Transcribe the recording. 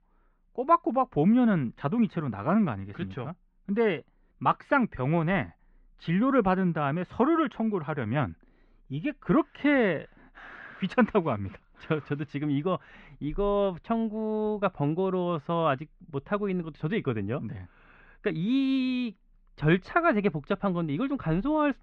꼬박꼬박 보험료는 자동이체로 나가는 거 아니겠습니까? 그런데 그렇죠. 막상 병원에 진료를 받은 다음에 서류를 청구를 하려면 이게 그렇게 귀찮다고 합니다. 저 저도 지금 이거 이거 청구가 번거로워서 아직 못 하고 있는 것도 저도 있거든요. 네. 그러니까 이 절차가 되게 복잡한 건데 이걸 좀 간소화할